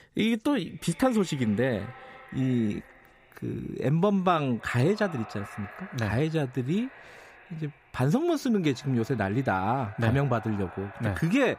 이게 또 비슷한 소식인데. 이그 n번방 가해자들 있지 않습니까? 네. 가해자들이 이제 반성문 쓰는 게 지금 요새 난리다 네. 감명 받으려고 근데 네. 그게